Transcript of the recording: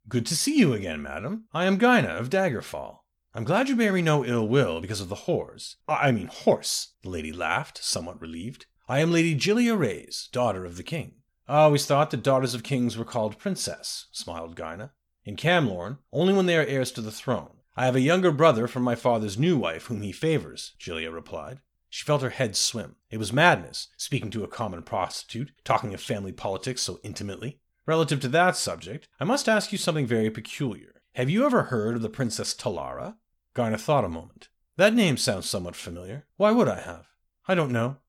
"Good to see you again, madam. I am Gyna of Daggerfall. I'm glad you bear me no ill will because of the whores. I mean, horse." The lady laughed, somewhat relieved. "I am Lady Gillia Ray's daughter of the king. I always thought that daughters of kings were called princess." Smiled Gyna. In Camlorn, only when they are heirs to the throne. I have a younger brother from my father's new wife whom he favors Gillia replied, she felt her head swim. It was madness speaking to a common prostitute, talking of family politics so intimately relative to that subject. I must ask you something very peculiar. Have you ever heard of the Princess Talara? Garner thought a moment that name sounds somewhat familiar. Why would I have? I don't know.